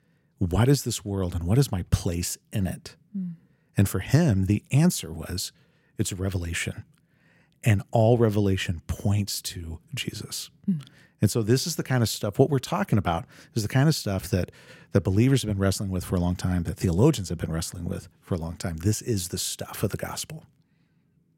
What is this world and what is my place in it? Mm. And for him, the answer was, It's a revelation and all revelation points to Jesus. Mm. And so this is the kind of stuff what we're talking about is the kind of stuff that that believers have been wrestling with for a long time that theologians have been wrestling with for a long time. This is the stuff of the gospel.